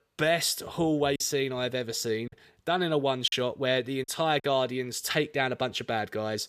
best hallway scene I have ever seen, done in a one shot where the entire Guardians take down a bunch of bad guys